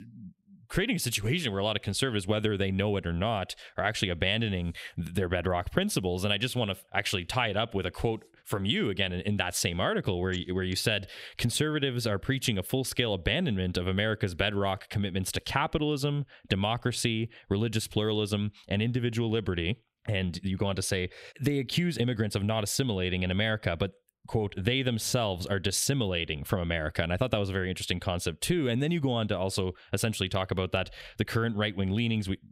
creating a situation where a lot of conservatives, whether they know it or not, are actually abandoning their bedrock principles. And I just want to actually tie it up with a quote from you again in, in that same article where, where you said, conservatives are preaching a full scale abandonment of America's bedrock commitments to capitalism, democracy, religious pluralism, and individual liberty. And you go on to say they accuse immigrants of not assimilating in America, but. Quote: They themselves are dissimilating from America, and I thought that was a very interesting concept too. And then you go on to also essentially talk about that the current right wing leanings